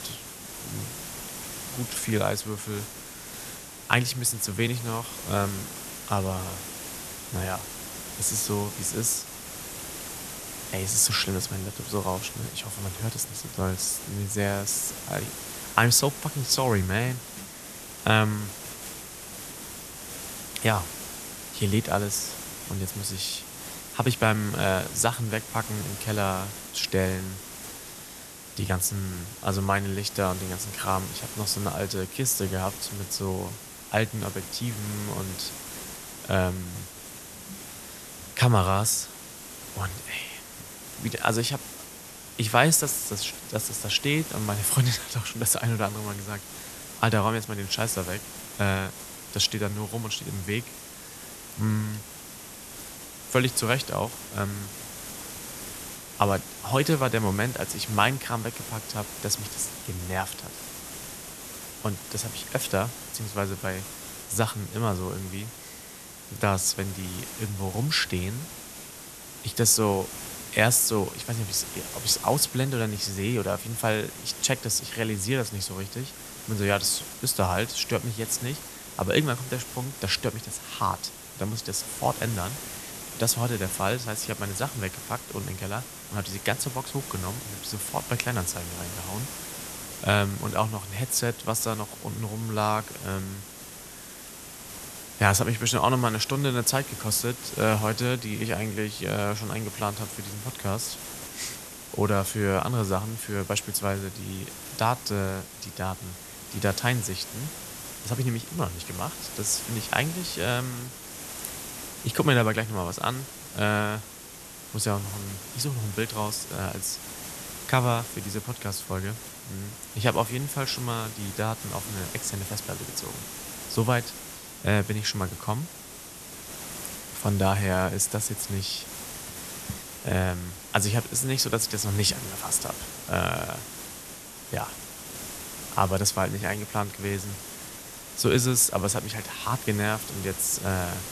gut viel Eiswürfel. Eigentlich ein bisschen zu wenig noch. Ähm, aber naja, es ist so, wie es ist. Ey, es ist so schlimm, dass mein Laptop so rauscht. Ne? Ich hoffe, man hört das nicht so doll. Es mir sehr I, I'm so fucking sorry, man. Ähm ja, hier lädt alles und jetzt muss ich, hab ich beim äh, Sachen wegpacken, in den Keller stellen, die ganzen, also meine Lichter und den ganzen Kram, ich hab noch so eine alte Kiste gehabt mit so alten Objektiven und ähm, Kameras und ey, also ich hab, ich weiß, dass das, dass das da steht und meine Freundin hat auch schon das ein oder andere Mal gesagt, Alter, räum jetzt mal den Scheiß da weg. Äh, das steht dann nur rum und steht im Weg. Völlig zu Recht auch. Aber heute war der Moment, als ich meinen Kram weggepackt habe, dass mich das genervt hat. Und das habe ich öfter, beziehungsweise bei Sachen immer so irgendwie, dass wenn die irgendwo rumstehen, ich das so... Erst so, ich weiß nicht, ob ich es ob ausblende oder nicht sehe, oder auf jeden Fall, ich check das, ich realisiere das nicht so richtig. und bin so, ja, das ist der halt, das stört mich jetzt nicht. Aber irgendwann kommt der Sprung, da stört mich das hart. Und dann muss ich das sofort ändern. Und das war heute der Fall. Das heißt, ich habe meine Sachen weggepackt unten in den Keller und habe diese ganze Box hochgenommen und habe die sofort bei Kleinanzeigen reingehauen. Ähm, und auch noch ein Headset, was da noch unten rum lag. Ähm ja, es hat mich bestimmt auch nochmal eine Stunde in der Zeit gekostet äh, heute, die ich eigentlich äh, schon eingeplant habe für diesen Podcast. Oder für andere Sachen, für beispielsweise die Date, die Daten, die dateiensichten Das habe ich nämlich immer noch nicht gemacht. Das finde ich eigentlich. Ähm, ich gucke mir da aber gleich nochmal was an. Äh, muss ja auch noch ein. Ich suche noch ein Bild raus äh, als Cover für diese Podcast-Folge. Ich habe auf jeden Fall schon mal die Daten auf eine externe Festplatte gezogen. Soweit äh, bin ich schon mal gekommen. Von daher ist das jetzt nicht. Ähm, also, ich habe es nicht so, dass ich das noch nicht angefasst habe. Äh, ja. Aber das war halt nicht eingeplant gewesen. So ist es, aber es hat mich halt hart genervt und jetzt,